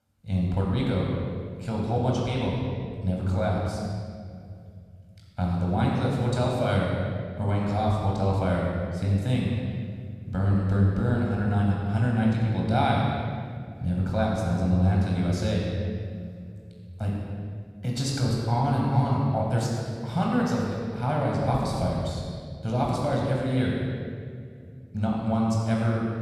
in Puerto Rico killed a whole bunch of people, never collapsed. Uh, the Winecliffe hotel fire or Wynecoff hotel fire, same thing. Burned, burned, burned, 109, 119 people died, never collapsed. And that was in Atlanta, USA. Like, it just goes on and on. There's hundreds of high-rise office fires. There's office fires every year. Not ones ever